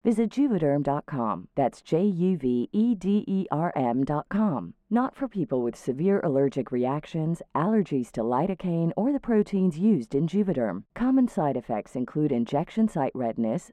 visit juvederm.com. That's J U V E D E R M.com. Not for people with severe allergic reactions, allergies to lidocaine, or the proteins used in juvederm. Common side effects include injection site redness,